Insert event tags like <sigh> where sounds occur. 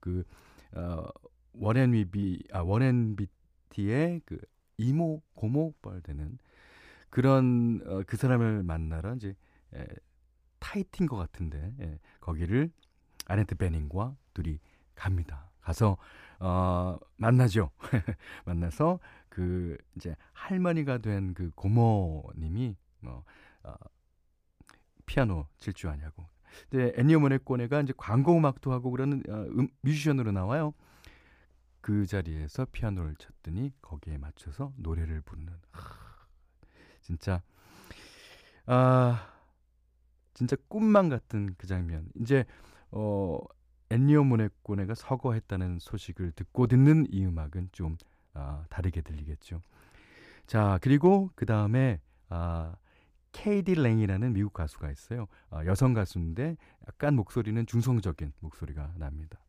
원앤위비 아 원앤비티의 그 이모 고모 뻘대는 그런, 어, 그 사람을 만나러 이제 타이팅 거 같은데, 에, 거기를 아네트 베닝과 둘이 갑니다. 가서, 어, 만나죠. <laughs> 만나서, 그, 이제, 할머니가 된그 고모님이, 뭐, 어, 피아노 칠줄 아냐고. 근데 애니어머네 꼬네가, 이제, 이제 광고음악도 하고, 그런 어, 음, 뮤지션으로 나와요. 그 자리에서 피아노를 쳤더니, 거기에 맞춰서 노래를 르는 진짜 아 진짜 꿈만 같은 그 장면 이제 어 엔리오 무네꼬네가 서거했다는 소식을 듣고 듣는 이 음악은 좀아 다르게 들리겠죠. 자 그리고 그 다음에 케이들랭이라는 아, 미국 가수가 있어요. 아, 여성 가수인데 약간 목소리는 중성적인 목소리가 납니다.